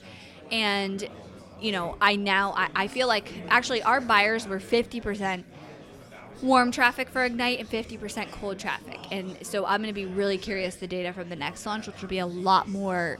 and you know i now i, I feel like actually our buyers were 50% warm traffic for ignite and 50% cold traffic and so i'm going to be really curious the data from the next launch which will be a lot more